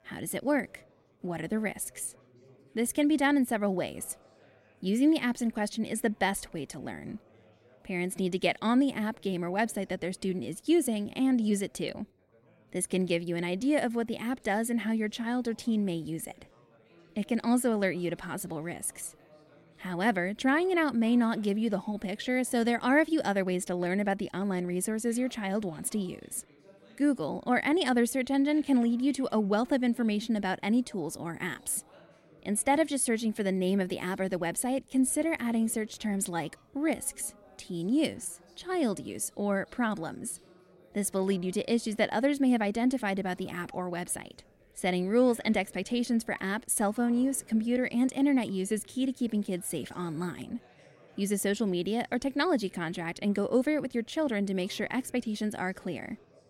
How does it work? What are the risks? This can be done in several ways. Using the apps in question is the best way to learn. Parents need to get on the app, game, or website that their student is using and use it too. This can give you an idea of what the app does and how your child or teen may use it. It can also alert you to possible risks. However, trying it out may not give you the whole picture, so there are a few other ways to learn about the online resources your child wants to use. Google or any other search engine can lead you to a wealth of information about any tools or apps. Instead of just searching for the name of the app or the website, consider adding search terms like risks. Teen use, child use, or problems. This will lead you to issues that others may have identified about the app or website. Setting rules and expectations for app, cell phone use, computer, and internet use is key to keeping kids safe online. Use a social media or technology contract and go over it with your children to make sure expectations are clear.